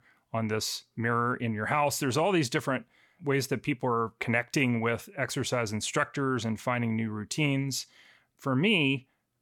on this mirror in your house there's all these different ways that people are connecting with exercise instructors and finding new routines for me